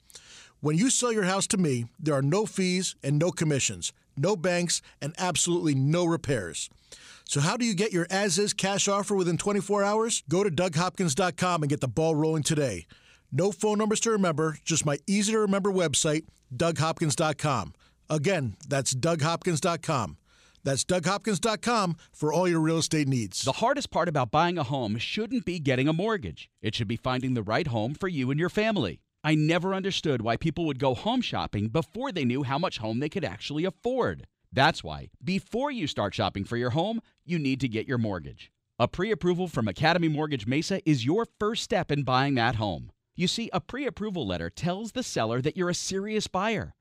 When you sell your house to me, there are no fees and no commissions, no banks, and absolutely no repairs. So, how do you get your as is cash offer within 24 hours? Go to DougHopkins.com and get the ball rolling today. No phone numbers to remember, just my easy to remember website, DougHopkins.com. Again, that's DougHopkins.com. That's DougHopkins.com for all your real estate needs. The hardest part about buying a home shouldn't be getting a mortgage. It should be finding the right home for you and your family. I never understood why people would go home shopping before they knew how much home they could actually afford. That's why, before you start shopping for your home, you need to get your mortgage. A pre approval from Academy Mortgage Mesa is your first step in buying that home. You see, a pre approval letter tells the seller that you're a serious buyer,